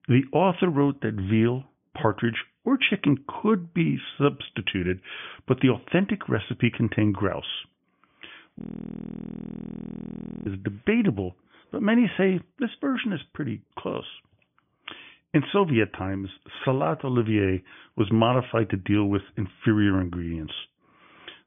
The author wrote that veal, partridge, or chicken could be substituted, but the authentic recipe contained grouse. Whether is debatable, but many say this version is pretty close. In Soviet times, salat olivier was modified to deal with inferior ingredients.